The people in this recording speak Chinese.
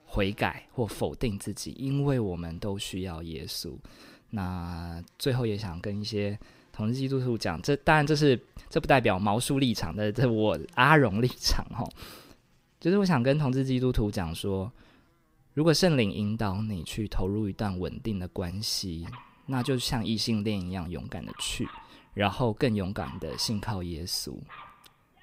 悔改或否定自己，因为我们都需要耶稣。那最后也想跟一些同志基督徒讲，这当然这是这不代表毛叔立场的，但是这是我阿荣立场哦，就是我想跟同志基督徒讲说，如果圣灵引导你去投入一段稳定的关系，那就像异性恋一样勇敢的去，然后更勇敢的信靠耶稣。